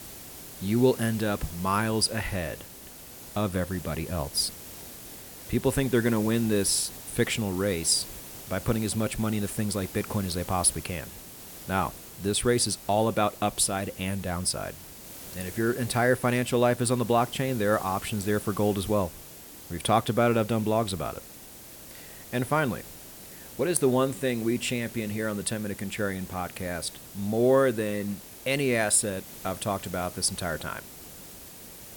you will end up miles ahead of everybody else. People think they're going to win this fictional race by putting as much money into things like Bitcoin as they possibly can. Now, this race is all about upside and downside. And if your entire financial life is on the blockchain, there are options there for gold as well. We've talked about it, I've done blogs about it. And finally, what is the one thing we champion here on the 10 Minute Contrarian podcast more than? Any asset I've talked about this entire time.